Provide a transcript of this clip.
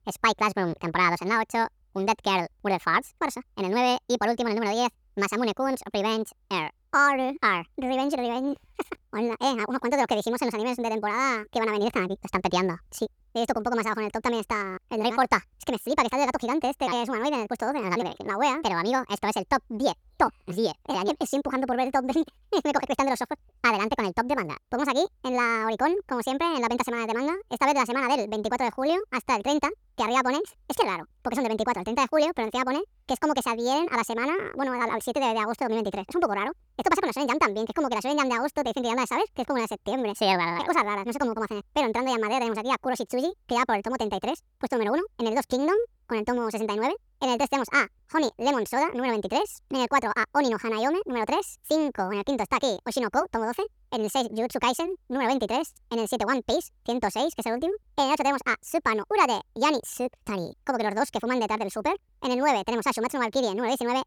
Spike Classroom temporada 2, en la 8. Undead Girl de Farts. Farsa. En el 9. Y por último, en el número 10. Masamune Kun's Revenge Air. Er. R. R. Revenge, Revenge. Hola. Eh, algunos cuantos de los que dijimos en los animes de temporada que van a venir están aquí. Están peteando. Sí. He visto que un poco más abajo en el top también está. El Porta. Es que me flipa que está el gato gigante este, claro. que es humanoide en el puesto 12. En el el gato de La wea. Pero amigo, esto es el top 10. Top 10. Estoy empujando por ver el top 20. Me coge cristal de los ojos. Adelante con el top de manga. Pues vamos aquí, en la Oricon, como siempre, en las ventas semanales de manga. Esta vez de la semana del 24 de julio hasta el 30, que arriba pone... Es que es raro, porque son del 24 al 30 de julio, pero encima pone que es como que se adhieren a la semana... Bueno, al 7 de agosto de 2023. Es un poco raro. Esto pasa con la Shole Jam también, que es como que la Shole Jam de agosto te dicen que ya no la saber, que es como la de septiembre. Sí, es raro, Es cosas raras, no sé cómo, cómo hacen eso. Pero entrando ya en Madera, tenemos aquí a Kuroshitsuji, que ya por el tomo 33, puesto número 1. En el 2, Kingdom, con el tomo 69. En el 3, tenemos a Honey Lemon Soda, número 23. En el 4, a Onino Hanayome, número 3. 5. En el quinto está aquí Oshinoko, tomo 12. En el 6, Jujutsu Kaisen número 23, en el 7 One Piece, 106, que es el último en el 8 tenemos a Supano Ura de yani Suktari, como que los dos que fuman detrás del super, en el 9 tenemos a Shumatsu no Valkyrie, número 19